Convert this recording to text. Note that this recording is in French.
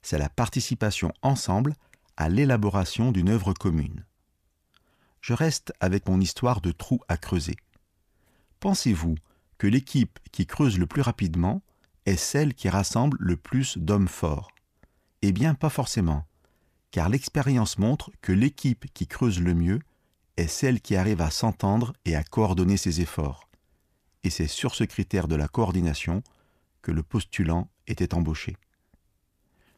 c'est la participation ensemble à l'élaboration d'une œuvre commune. Je reste avec mon histoire de trous à creuser. Pensez-vous que l'équipe qui creuse le plus rapidement est celle qui rassemble le plus d'hommes forts Eh bien pas forcément, car l'expérience montre que l'équipe qui creuse le mieux est celle qui arrive à s'entendre et à coordonner ses efforts. Et c'est sur ce critère de la coordination que le postulant était embauché.